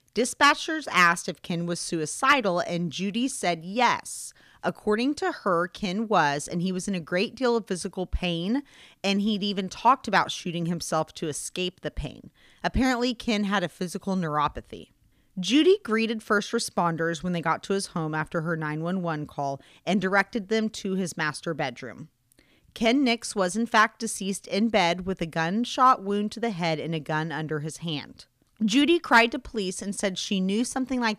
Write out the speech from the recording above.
Dispatchers asked if Ken was suicidal, and Judy said yes. According to her, Ken was, and he was in a great deal of physical pain, and he'd even talked about shooting himself to escape the pain. Apparently, Ken had a physical neuropathy. Judy greeted first responders when they got to his home after her 911 call and directed them to his master bedroom. Ken Nix was, in fact, deceased in bed with a gunshot wound to the head and a gun under his hand. Judy cried to police and said she knew something